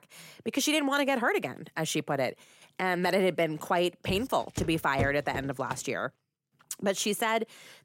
because she didn't want to get hurt again, as she put it, and that it had been quite painful to be fired at the end of last year. But she said